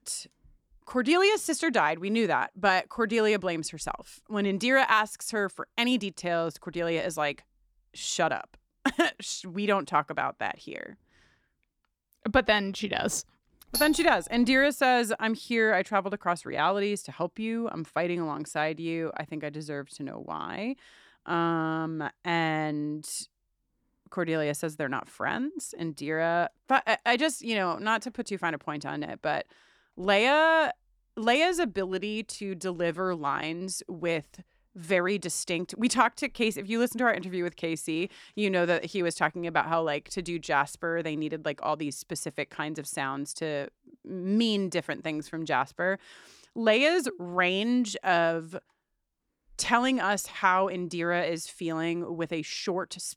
Cordelia's sister died. We knew that, but Cordelia blames herself. When Indira asks her for any details, Cordelia is like, "Shut up. we don't talk about that here. But then she does. But then she does. Indira says, "I'm here. I traveled across realities to help you. I'm fighting alongside you. I think I deserve to know why. Um, and Cordelia says they're not friends. Indira, but I, I just, you know, not to put too fine a point on it, but, Leia, Leia's ability to deliver lines with very distinct. We talked to Casey, if you listen to our interview with Casey, you know that he was talking about how, like to do Jasper, they needed like all these specific kinds of sounds to mean different things from Jasper. Leia's range of telling us how Indira is feeling with a short